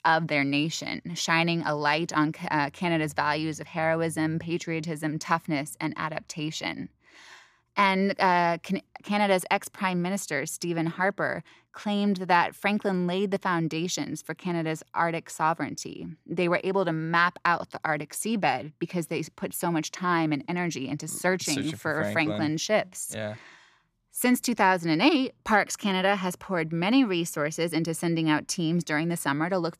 of their nation, shining a light on Canada's values of heroism, patriotism, toughness, and adaptation. And uh, Canada's ex Prime Minister, Stephen Harper, claimed that Franklin laid the foundations for Canada's Arctic sovereignty. They were able to map out the Arctic seabed because they put so much time and energy into searching, searching for, for Franklin, Franklin ships. Yeah. Since 2008, Parks Canada has poured many resources into sending out teams during the summer to look